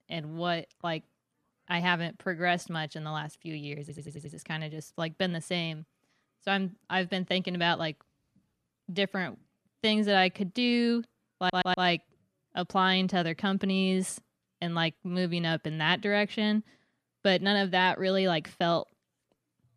and what like i haven't progressed much in the last few years it's kind of just like been the same so i'm i've been thinking about like different things that i could do like applying to other companies and like moving up in that direction but none of that really like felt